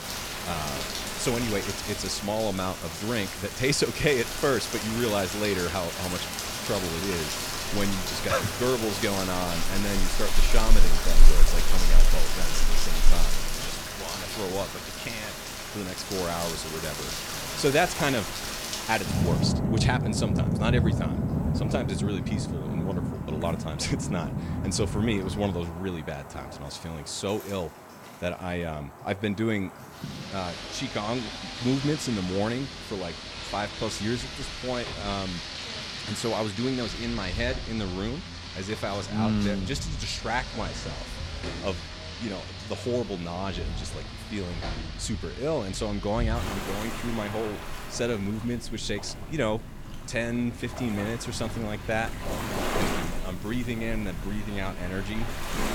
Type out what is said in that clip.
so anyway, it's it's a small amount of drink that tastes okay at first, but you realize later how how much trouble it is when you just got these burbles going on, and then you start the shaming thing where it's like coming out both ends at the same time, and you just want to throw up, but you can't for the next four hours or whatever. So that's kind of. At its worst, which happens sometimes—not every time. Sometimes it's really peaceful and wonderful, but a lot of times it's not. And so for me, it was one of those really bad times, and I was feeling so ill that I—I've um, been doing uh, qigong movements in the morning for like five plus years at this point. Um, and so I was doing those in my head in the room, as if I was out mm. there, just to distract myself of you know the horrible nausea and just like feeling super ill. And so I'm going out and I'm going through my whole set of movements which takes you know 10 15 minutes or something like that and I'm, I'm breathing in and then breathing out energy